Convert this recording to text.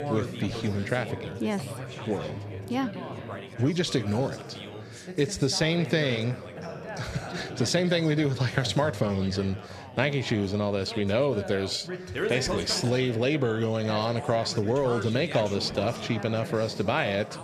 with the human trafficking yes. world. Yeah. We just ignore it. It's the same thing. it's the same thing we do with like our smartphones and Nike shoes and all this. We know that there's basically slave labor going on across the world to make all this stuff cheap enough for us to buy it.